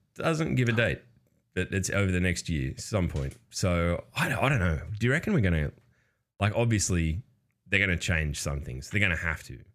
doesn't give a date, but it's over the next year, some point. So I don't, I don't know. Do you reckon we're going to, like, obviously, they're going to change some things? They're going to have to.